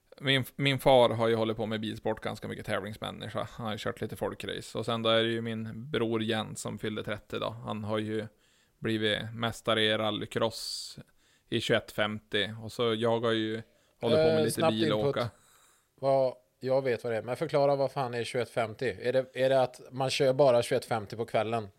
Min, min far har ju hållit på med bilsport ganska mycket tävlingsmänniska Han har ju kört lite folkrace Och sen då är det ju min bror Jens som fyllde 30 idag Han har ju blivit mästare i rallycross I 2150 Och så jag har ju hållit på med eh, lite bilåka Jag vet vad det är, men förklara varför han är 2150 är det, är det att man kör bara 2150 på kvällen?